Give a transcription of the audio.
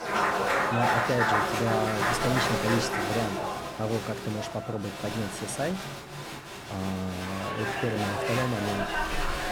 Но опять же, у тебя бесконечное количество вариантов того, как ты можешь попробовать поднять CSI. Это первый и второй момент.